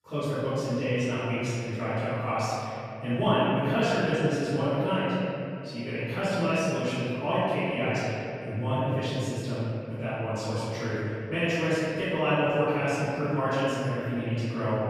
close their books in days, not weeks, and drive down costs. And one, because your business is one of a kind. So you get a customized solution for all your KPIs and one efficient system with that one source of truth. Manage risk, get reliable forecasts, improve margins, everything you need to grow